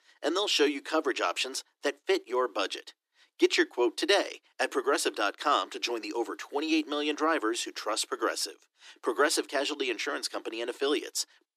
and they'll show you coverage options that fit your budget. Get your quote today at progressive.com to join the over 28 million drivers who trust Progressive. Progressive Casualty Insurance Company and Affiliates.